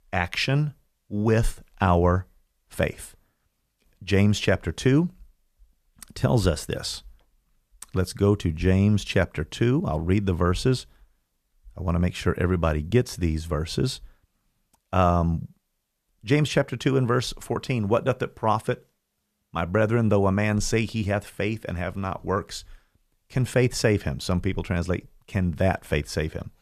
action with our faith. James chapter 2 tells us this. Let's go to James chapter 2. I'll read the verses. I want to make sure everybody gets these verses. Um, James chapter 2 and verse 14. What doth it profit, my brethren, though a man say he hath faith and have not works, can faith save him? Some people translate, can that faith save him?